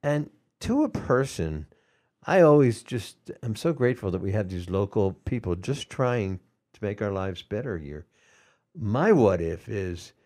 and to a person, I always just am so grateful that we have these local people just trying. To make our lives better here. My what if is